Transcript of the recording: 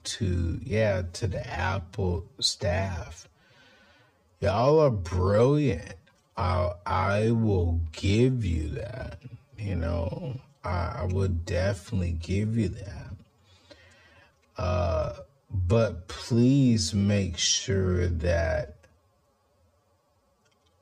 to yeah to the apple staff y'all are brilliant I, I will give you that you know i, I would definitely give you that uh, but please make sure that